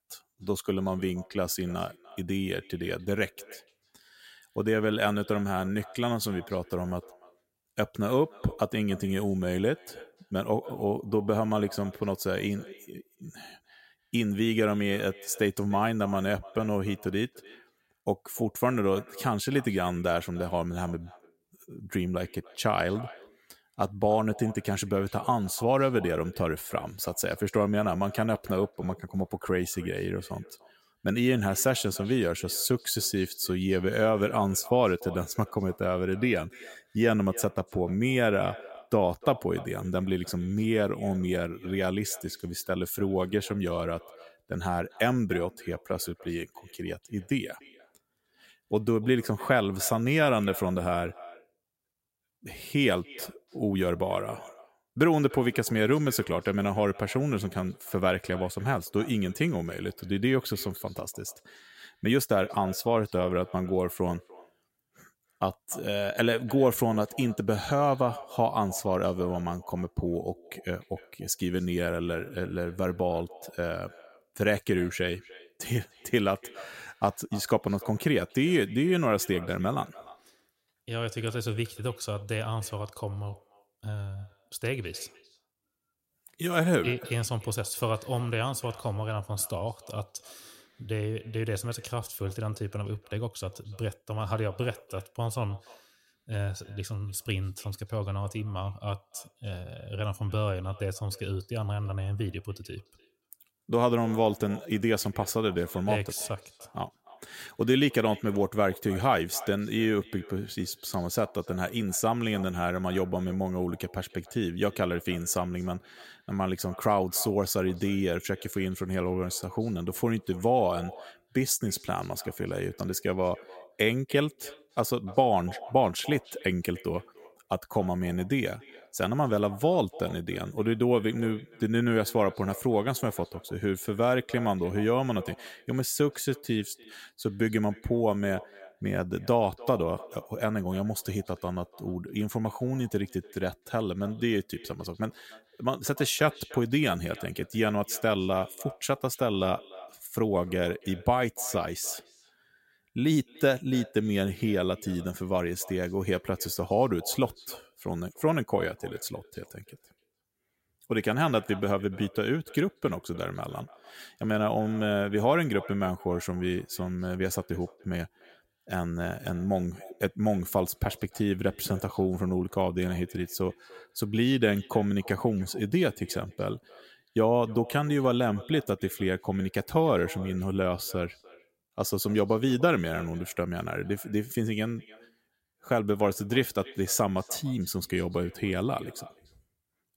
då skulle man vinkla sina idéer till det direkt. Och det är väl en av de här nycklarna som vi pratar om, att öppna upp, att ingenting är omöjligt. Men, och, och då behöver man liksom på något sätt inviga dem i ett state of mind där man är öppen och hit och dit. Och fortfarande då, kanske lite grann där som det har med det här med Dream Like A Child, att barnet inte kanske behöver ta ansvar över det de tar det fram. så att säga. Förstår du vad jag menar? Man kan öppna upp och man kan komma på crazy grejer och sånt. Men i den här session som vi gör så successivt så ger vi över ansvaret till den som har kommit över idén genom att sätta på mera data på idén. Den blir liksom mer och mer realistisk och vi ställer frågor som gör att den här embryot helt plötsligt blir en konkret idé. Och då blir liksom självsanerande från det här helt ogörbara. Beroende på vilka som är i rummet såklart. Jag menar, har du personer som kan förverkliga vad som helst, då är ingenting omöjligt. och Det, det är det också som fantastiskt. Men just det här ansvaret över att man går från att, eh, eller går från att inte behöva ha ansvar över vad man kommer på och, eh, och skriver ner eller, eller verbalt föräcker eh, ur sig till, till att, att skapa något konkret. Det är, det är ju några steg däremellan. Ja, jag tycker att det är så viktigt också att det ansvaret kommer eh, stegvis. Ja, eller I, I en sån process. För att om det ansvaret kommer redan från start, att det, det är det som är så kraftfullt i den typen av upplägg också. att berätta, om man, Hade jag berättat på en sån eh, liksom sprint som ska pågå några timmar, att eh, redan från början, att det som ska ut i andra änden är en videoprototyp. Då hade de valt en idé som passade det formatet? Exakt. ja. Och det är likadant med vårt verktyg Hives, den är ju uppbyggd på precis på samma sätt, att den här insamlingen, den här, där man jobbar med många olika perspektiv, jag kallar det för insamling, men när man liksom crowdsourcar idéer, försöker få in från hela organisationen, då får det inte vara en businessplan man ska fylla i, utan det ska vara enkelt, alltså barns, barnsligt enkelt då, att komma med en idé. Sen när man väl har valt den idén, och det är, då nu, det är nu jag svarar på den här frågan som jag fått också, hur förverkligar man då, hur gör man någonting? Jo, men successivt så bygger man på med, med data då, och än en gång, jag måste hitta ett annat ord. Information är inte riktigt rätt heller, men det är typ samma sak. men Man sätter kött på idén helt enkelt genom att ställa fortsätta ställa frågor i byte size Lite, lite mer hela tiden för varje steg och helt plötsligt så har du ett slott. Från en, från en koja till ett slott helt enkelt. Och det kan hända att vi behöver byta ut gruppen också däremellan. Jag menar om eh, vi har en grupp med människor som, vi, som eh, vi har satt ihop med en, en mång, ett mångfaldsperspektiv, representation från olika avdelningar hit och dit, så, så blir det en kommunikationsidé till exempel. Ja, då kan det ju vara lämpligt att det är fler kommunikatörer som löser. Alltså som jobbar vidare med den om du förstår vad jag menar drift att det är samma team som ska jobba ut hela. Liksom.